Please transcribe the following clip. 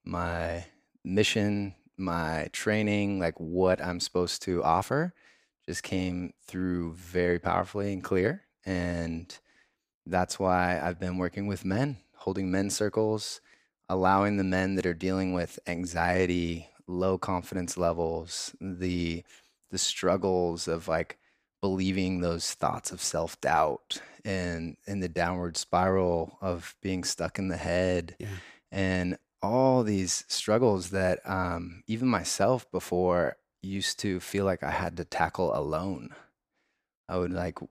My mission, my training, like what I'm supposed to offer just came through very powerfully and clear. And that's why I've been working with men, holding men's circles, allowing the men that are dealing with anxiety. Low confidence levels, the the struggles of like believing those thoughts of self doubt, and in the downward spiral of being stuck in the head, yeah. and all these struggles that um, even myself before used to feel like I had to tackle alone. I would like